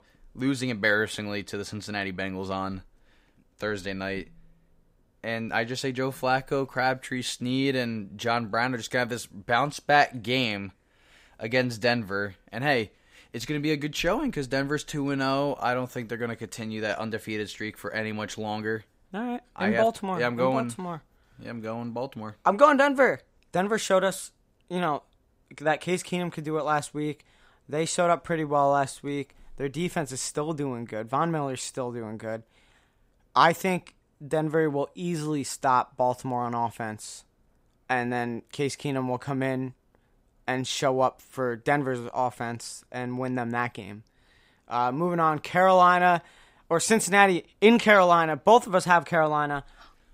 losing embarrassingly to the Cincinnati Bengals on Thursday night. And I just say Joe Flacco, Crabtree, Sneed, and John Brown are just gonna have this bounce back game against Denver. And hey, it's gonna be a good showing because Denver's two and zero. I don't think they're gonna continue that undefeated streak for any much longer. All right, I'm Baltimore. To, yeah, I'm In going Baltimore. Yeah, I'm going Baltimore. I'm going Denver. Denver showed us, you know, that Case Keenum could do it last week. They showed up pretty well last week. Their defense is still doing good. Von Miller's still doing good. I think. Denver will easily stop Baltimore on offense, and then Case Keenum will come in and show up for Denver's offense and win them that game. Uh, moving on, Carolina or Cincinnati in Carolina. Both of us have Carolina.